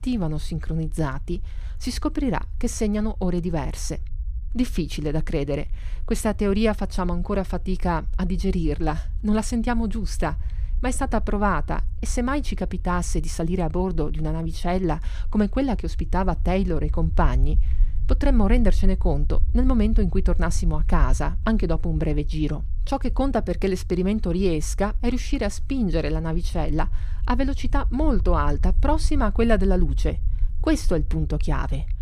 sincronizzati, si scoprirà che segnano ore diverse. Difficile da credere. Questa teoria facciamo ancora fatica a digerirla. Non la sentiamo giusta. Ma è stata provata e se mai ci capitasse di salire a bordo di una navicella come quella che ospitava Taylor e i compagni, potremmo rendercene conto nel momento in cui tornassimo a casa, anche dopo un breve giro. Ciò che conta perché l'esperimento riesca è riuscire a spingere la navicella a velocità molto alta, prossima a quella della luce. Questo è il punto chiave.